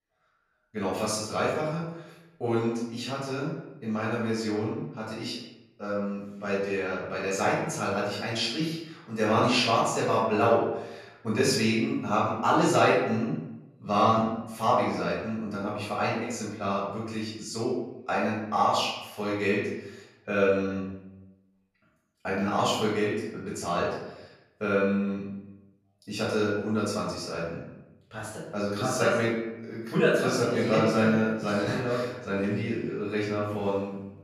Genau, fast das Dreifache. Und ich hatte in meiner Version, hatte ich... Ähm, bei der, bei der Seitenzahl hatte ich einen Strich und der war nicht schwarz, der war blau. Und deswegen haben alle Seiten waren farbige Seiten und dann habe ich für ein Exemplar wirklich so einen Arsch voll Geld, ähm, einen Arsch voll Geld bezahlt. Ähm, ich hatte 120 Seiten. Passt Also Chris passt zeigt das? mir äh, 120? Chris hat ja, mir gerade seine, seine genau. Handyrechner von